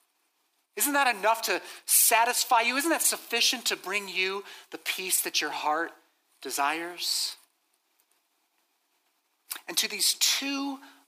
isn't that enough to satisfy you isn't that sufficient to bring you the peace that your heart desires and to these two